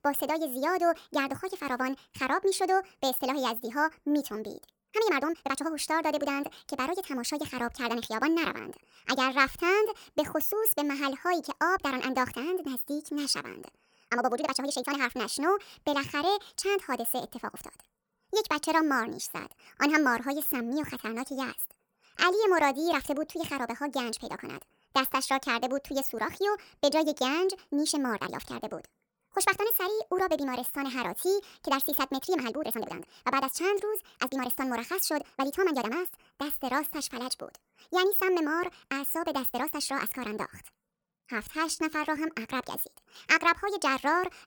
با صدای زیاد و گرد و خاک فراوان خراب میشد و به اصطلاح یزدی ها میتونبید. همه مردم به بچه ها حشتار داده بودند که برای تماشای خراب کردن خیابان نروند. اگر رفتند به خصوص به محلهایی که آب در آن انداختند نزدیک نشوند. اما با وجود بچه های شیطان حرف نشنو بالاخره چند حادثه اتفاق افتاد یک بچه را مار نیش زد آن هم مارهای سمی و خطرناک یه است. علی مرادی رفته بود توی خرابه ها گنج پیدا کند دستش را کرده بود توی سوراخی و به جای گنج نیش مار دریافت کرده بود خوشبختانه سریع او را به بیمارستان هراتی که در 300 متری محل بود رسانده بودند و بعد از چند روز از بیمارستان مرخص شد ولی تا من یادم است دست راستش فلج بود. یعنی سم مار اعصاب دست راستش را از کار انداخت. هفت هشت نفر را هم اقرب گزید. اقرب های جرار